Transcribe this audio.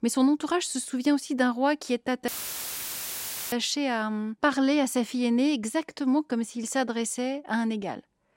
Mais son entourage se souvient aussi d'un roi qui est attaché à parler à sa fille aînée exactement comme s'il s'adressait à un égal.